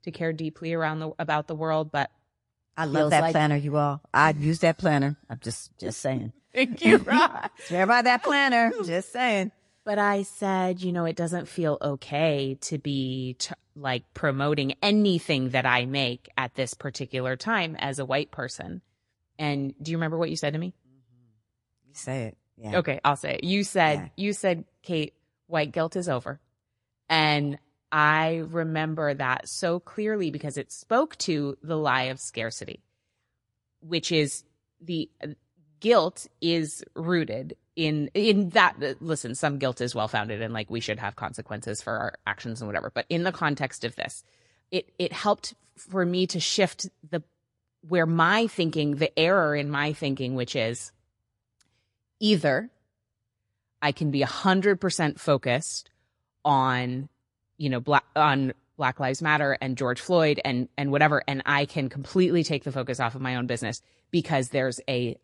to care deeply around the about the world but i love that like- planner you all i'd use that planner i'm just just saying thank you Rob. swear by that planner just saying but I said, you know, it doesn't feel okay to be t- like promoting anything that I make at this particular time as a white person. And do you remember what you said to me? Mm-hmm. me say it. Yeah. Okay, I'll say it. You said, yeah. you said, Kate, white guilt is over, and I remember that so clearly because it spoke to the lie of scarcity, which is the uh, guilt is rooted. In, in that listen some guilt is well founded and like we should have consequences for our actions and whatever but in the context of this it it helped for me to shift the where my thinking the error in my thinking which is either i can be 100% focused on you know black, on black lives matter and george floyd and and whatever and i can completely take the focus off of my own business because there's a